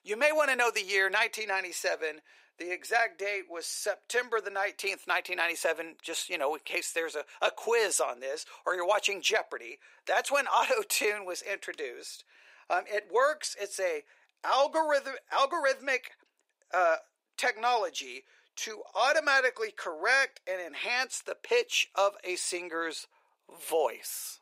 you may want to know the year 1997 the exact date was september the 19th 1997 just you know in case there's a, a quiz on this or you're watching jeopardy that's when autotune was introduced um, it works it's a algorithm, algorithmic uh, technology to automatically correct and enhance the pitch of a singer's voice